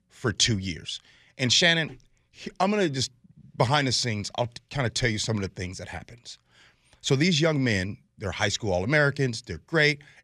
for 2 years. And Shannon, I'm going to just behind the scenes, I'll t- kind of tell you some of the things that happens. So these young men they're high school All Americans. They're great.